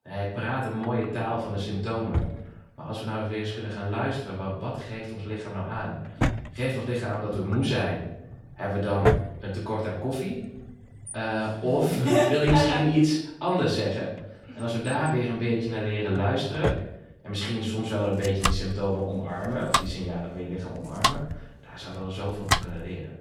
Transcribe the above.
Nee, hij praat een mooie taal van de symptomen. Maar als we nou weer eens kunnen gaan luisteren, wat, wat geeft ons lichaam nou aan? Geeft ons lichaam dat we moe zijn, hebben we dan een tekort aan koffie? Uh, of wil hij misschien iets anders zeggen? En als we daar weer een beetje naar leren luisteren, en misschien soms wel een beetje die symptomen omarmen, of die signalen van je lichaam omarmen, daar zouden we al zoveel van kunnen leren.